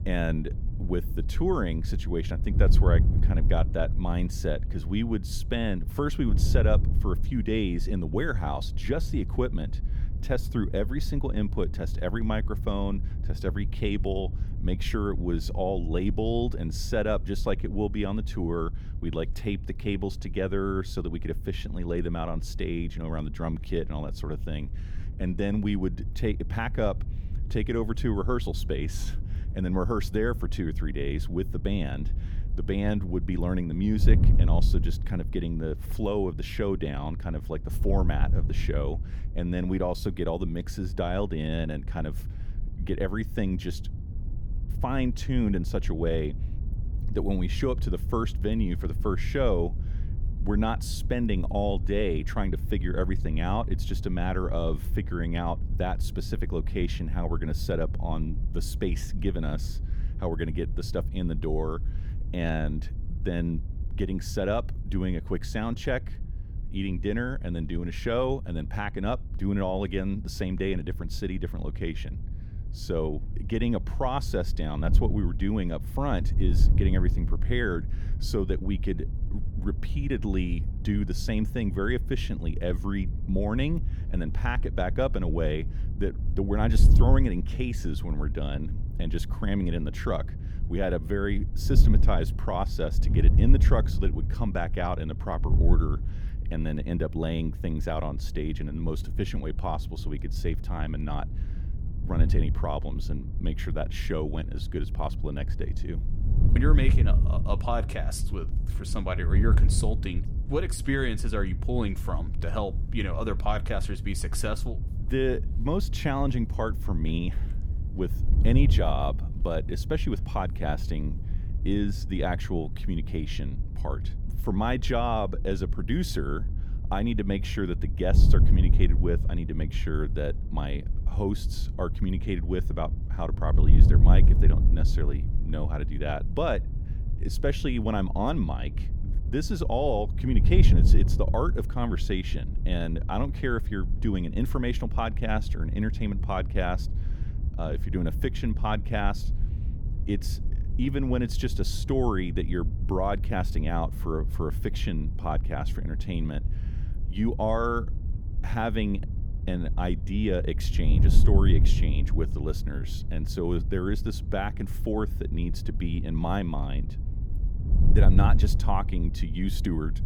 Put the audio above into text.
and with the touring situation i think that's where i kind of got that mindset cuz we would spend first we would set up for a few days in the warehouse just the equipment test through every single input, test every microphone, test every cable, make sure it was all labeled and set up just like it will be on the tour. We'd like tape the cables together so that we could efficiently lay them out on stage, you know around the drum kit and all that sort of thing. And then we would take pack up, take it over to a rehearsal space and then rehearse there for 2 or 3 days with the band. The band would be learning the music and also just kind of getting the flow of the show down, kind of like the format of the show. And then we'd also get all the mixes dialed in and kind of get everything just fine tuned in such a way that when we show up to the first venue for the first show, we're not spending all day trying to figure everything out. It's just a matter of figuring out that specific location, how we're going to set up on the space given us, how we're going to get the stuff in the door. And then getting set up, doing a quick sound check, eating dinner, and then doing a show, and then packing up, doing it all again the same day in a different city, different location. So, getting a process down that's what we were doing up front is getting everything prepared so that we could. Repeatedly do the same thing very efficiently every morning and then pack it back up in a way that, that we're not just throwing it in cases when we're done and just cramming it in the truck. We had a very systematized process to get it in the truck so that it would come back out in the proper order and then end up laying things out on stage and in the most efficient way possible so we could save time and not run into any problems and make sure that show went as good as possible the next day too. When you're making a, a podcast with for somebody or you're consulting, what experiences are you pulling from to help, you know, other podcasters be successful? The most challenging part for me with any job, but especially with podcasting, is the actual communication part. For my job as a producer I need to make sure that the guests are communicated with. I need to make sure that my hosts are communicated with about how to properly use their mic if they don't necessarily know how to do that. But especially when I'm on mic, this is all communication. It's it's the art of conversation. And I don't care if you're doing an informational podcast or an entertainment podcast. Uh, if you're doing a fiction podcast, it's even when it's just a story that you're broadcasting out for for a fiction podcast for entertainment you are having an idea exchange, a story exchange with the listeners. And so there is this back and forth that needs to be in my mind that I'm not just talking to you, Stuart,